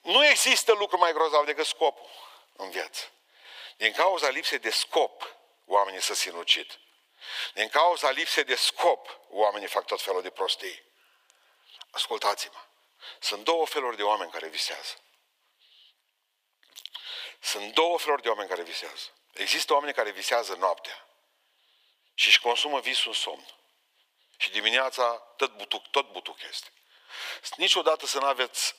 Nu există lucru mai grozav decât scopul în viață. Din cauza lipsei de scop, oamenii să sinucid. Din cauza lipsei de scop, oamenii fac tot felul de prostii. Ascultați-mă. Sunt două feluri de oameni care visează. Sunt două feluri de oameni care visează. Există oameni care visează noaptea și își consumă visul somn. Și dimineața tot butuc, tot butuc este. Niciodată să nu